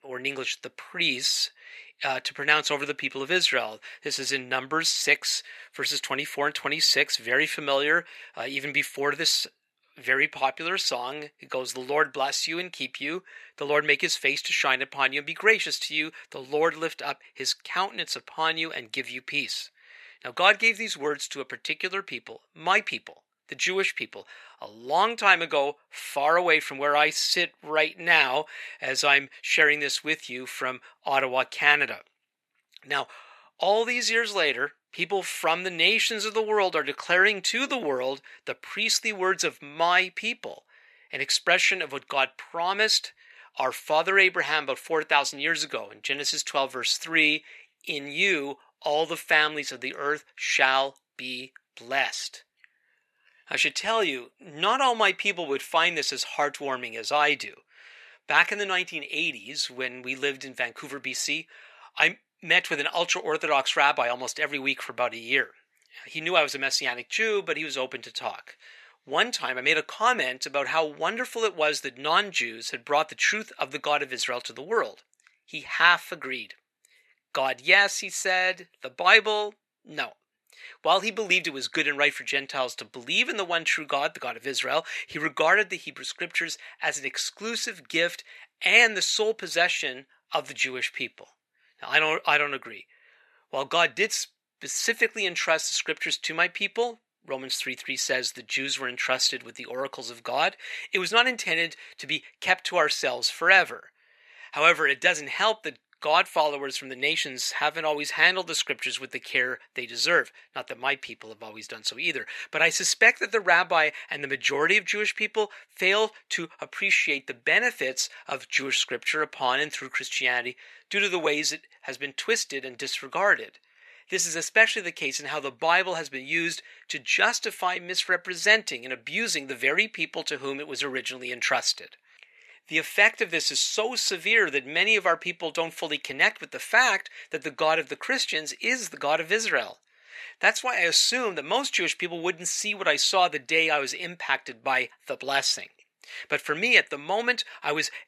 or in English, the priests, uh, to pronounce over the people of Israel. This is in Numbers six, verses twenty-four and twenty-six. Very familiar, uh, even before this. Very popular song. It goes, the Lord bless you and keep you. The Lord make his face to shine upon you and be gracious to you. The Lord lift up his countenance upon you and give you peace. Now, God gave these words to a particular people, my people, the Jewish people, a long time ago, far away from where I sit right now, as I'm sharing this with you from Ottawa, Canada. Now, all these years later, People from the nations of the world are declaring to the world the priestly words of my people, an expression of what God promised our father Abraham about 4,000 years ago in Genesis 12 verse 3, in you, all the families of the earth shall be blessed. I should tell you, not all my people would find this as heartwarming as I do. Back in the 1980s, when we lived in Vancouver, BC, I'm Met with an ultra-Orthodox rabbi almost every week for about a year. He knew I was a messianic Jew, but he was open to talk. One time I made a comment about how wonderful it was that non-Jews had brought the truth of the God of Israel to the world. He half agreed. God, yes, he said. The Bible, no. While he believed it was good and right for Gentiles to believe in the one true God, the God of Israel, he regarded the Hebrew scriptures as an exclusive gift and the sole possession of the Jewish people. Now, I don't I don't agree. While God did specifically entrust the scriptures to my people, Romans 3 3 says the Jews were entrusted with the oracles of God, it was not intended to be kept to ourselves forever. However, it doesn't help that God followers from the nations haven't always handled the scriptures with the care they deserve. Not that my people have always done so either. But I suspect that the rabbi and the majority of Jewish people fail to appreciate the benefits of Jewish scripture upon and through Christianity due to the ways it has been twisted and disregarded. This is especially the case in how the Bible has been used to justify misrepresenting and abusing the very people to whom it was originally entrusted. The effect of this is so severe that many of our people don't fully connect with the fact that the God of the Christians is the God of Israel. That's why I assume that most Jewish people wouldn't see what I saw the day I was impacted by the blessing but for me at the moment i was